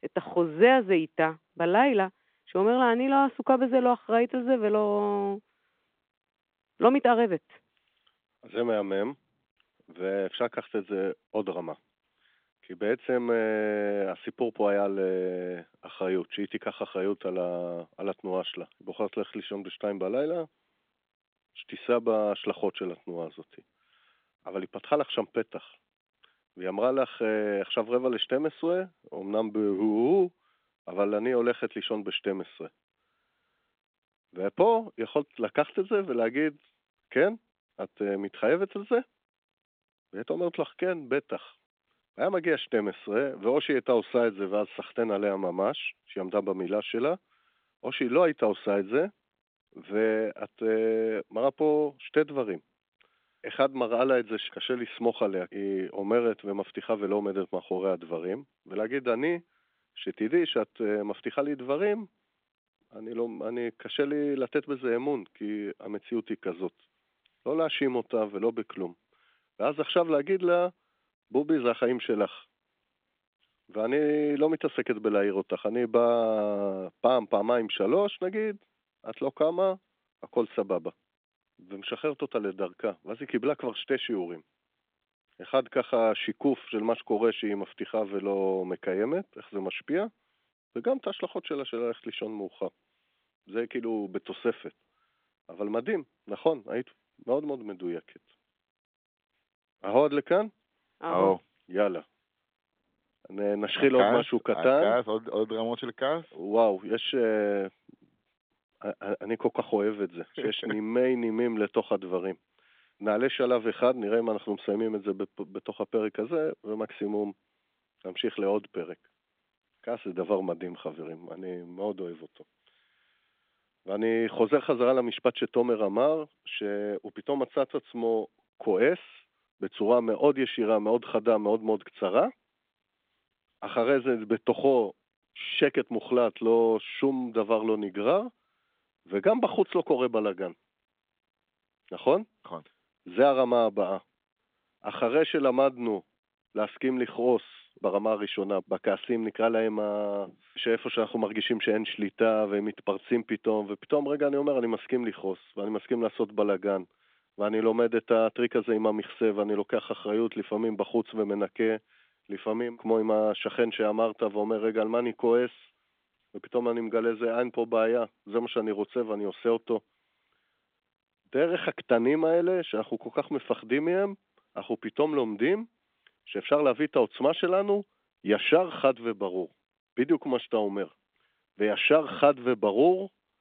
את החוזה הזה איתה, בלילה, שאומר לה, אני לא עסוקה בזה, לא אחראית על זה, ולא... לא מתערבת. זה מהמם, ואפשר לקחת את זה עוד רמה. כי בעצם אה, הסיפור פה היה על אחריות, שהיא תיקח אחריות על, ה, על התנועה שלה. היא בוחרת ללכת לישון בשתיים בלילה, שתישא בהשלכות של התנועה הזאת. אבל היא פתחה לך שם פתח, והיא אמרה לך, אה, עכשיו רבע לשתים עשרה, אמנם בהוא, به- הוא אבל אני הולכת לישון בשתים עשרה. ופה היא יכולת לקחת את זה ולהגיד, כן, את אה, מתחייבת על זה? והיא הייתה אומרת לך, כן, בטח. היה מגיע 12, ואו שהיא הייתה עושה את זה ואז סחטיין עליה ממש, שהיא עמדה במילה שלה, או שהיא לא הייתה עושה את זה, ואת אה, מראה פה שתי דברים. אחד מראה לה את זה שקשה לסמוך עליה, היא אומרת ומבטיחה ולא עומדת מאחורי הדברים, ולהגיד אני, שתדעי שאת אה, מבטיחה לי דברים, אני לא, אני, קשה לי לתת בזה אמון, כי המציאות היא כזאת. לא להאשים אותה ולא בכלום. ואז עכשיו להגיד לה, בובי זה החיים שלך. ואני לא מתעסקת בלהעיר אותך, אני בא פעם, פעמיים, שלוש, נגיד, את לא קמה, הכל סבבה. ומשחררת אותה לדרכה, ואז היא קיבלה כבר שתי שיעורים. אחד ככה שיקוף של מה שקורה שהיא מבטיחה ולא מקיימת, איך זה משפיע, וגם את ההשלכות שלה של ללכת לישון מאוחר. זה כאילו בתוספת. אבל מדהים, נכון, היית מאוד מאוד מדויקת. ההוד לכאן? Oh. יאללה, נשחיל עוד, כס, עוד משהו קטן. כס, עוד, עוד רמות של כעס? וואו, יש... אני כל כך אוהב את זה, שיש נימי נימים לתוך הדברים. נעלה שלב אחד, נראה אם אנחנו מסיימים את זה בתוך הפרק הזה, ומקסימום נמשיך לעוד פרק. כעס זה דבר מדהים, חברים, אני מאוד אוהב אותו. ואני חוזר חזרה למשפט שתומר אמר, שהוא פתאום מצא את עצמו כועס, בצורה מאוד ישירה, מאוד חדה, מאוד מאוד קצרה. אחרי זה, בתוכו שקט מוחלט, לא, שום דבר לא נגרר, וגם בחוץ לא קורה בלאגן. נכון? נכון. זה הרמה הבאה. אחרי שלמדנו להסכים לכרוס ברמה הראשונה, בכעסים, נקרא להם ה... שאיפה שאנחנו מרגישים שאין שליטה, והם מתפרצים פתאום, ופתאום, רגע, אני אומר, אני מסכים לכרוס, ואני מסכים לעשות בלאגן. ואני לומד את הטריק הזה עם המכסה, ואני לוקח אחריות לפעמים בחוץ ומנקה, לפעמים, כמו עם השכן שאמרת, ואומר, רגע, על מה אני כועס? ופתאום אני מגלה איזה, אין פה בעיה, זה מה שאני רוצה ואני עושה אותו. דרך הקטנים האלה, שאנחנו כל כך מפחדים מהם, אנחנו פתאום לומדים שאפשר להביא את העוצמה שלנו ישר, חד וברור. בדיוק מה שאתה אומר. וישר, חד וברור,